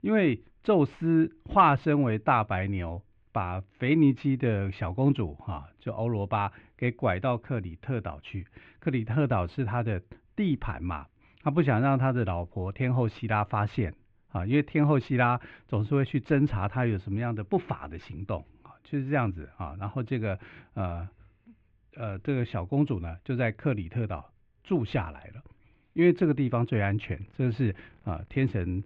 因为宙斯化身为大白牛。把腓尼基的小公主啊，就欧罗巴给拐到克里特岛去。克里特岛是他的地盘嘛，他不想让他的老婆天后希拉发现啊，因为天后希拉总是会去侦查他有什么样的不法的行动啊，就是这样子啊。然后这个呃呃，这个小公主呢，就在克里特岛住下来了，因为这个地方最安全，这是啊，天神